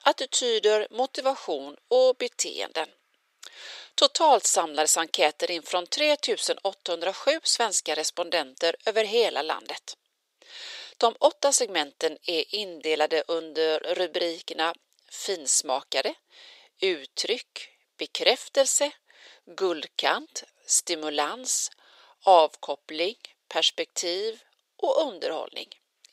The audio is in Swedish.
attityder, motivation och beteenden. Totalt samlades enkäter in från 3807 svenska respondenter över hela landet. De åtta segmenten är indelade under rubrikerna Finsmakare, Uttryck, Bekräftelse, Guldkant, Stimulans, Avkoppling, Perspektiv och Underhållning.